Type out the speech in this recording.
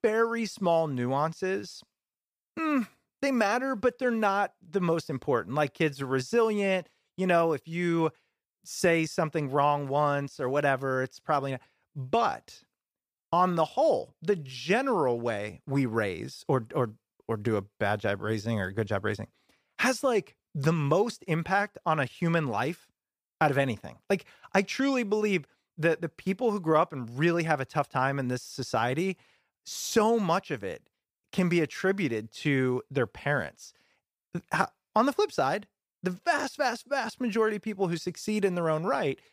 very small nuances, Mm, they matter, but they're not the most important. Like kids are resilient, you know. If you say something wrong once or whatever, it's probably not. But on the whole, the general way we raise or or or do a bad job raising or a good job raising has like the most impact on a human life out of anything. Like I truly believe that the people who grow up and really have a tough time in this society, so much of it. Can be attributed to their parents. On the flip side, the vast, vast, vast majority of people who succeed in their own right